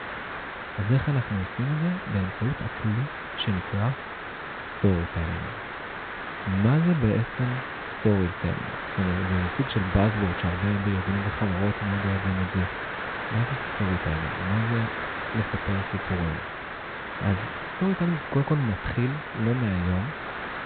אז איך אנחנו עושים את זה? באמצעות הכלי שנקרא סטורי טיילינג. מה זה בעצם סטורי טיילינג? זה, זה, זה סוג של Buzzword שהרבה בארגונים וחברות מאוד אוהבים את זה. מה זה סטורי טיילינג? מה זה לספר סיפורים? אז סטורי טיינג קודם כל מתחיל לא מהיום,